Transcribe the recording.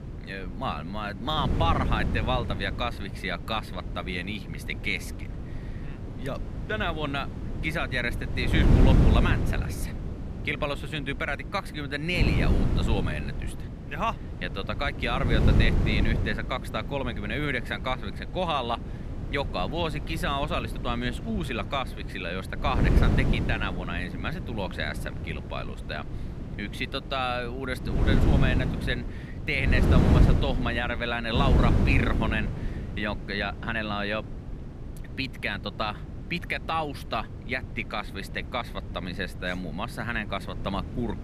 ma- ma- maan parhaiten valtavia kasviksia kasvattavien ihmisten kesken. Mm. Ja tänä vuonna kisat järjestettiin syyskuun lopulla Mäntsälässä. Kilpailussa syntyi peräti 24 uutta Suomen ennätystä. Jaha. Ja tota, kaikki arviointa tehtiin yhteensä 239 kasviksen kohdalla. Joka vuosi kisaa osallistutaan myös uusilla kasviksilla, joista kahdeksan teki tänä vuonna ensimmäisen tuloksen SM-kilpailusta. Ja yksi tota, uudesta, uuden Suomen ennätyksen tehneistä on muun mm. muassa Tohmajärveläinen Laura Pirhonen, jo, ja hänellä on jo pitkään tota, – pitkä tausta jättikasvisten kasvattamisesta ja muun muassa hänen kasvattama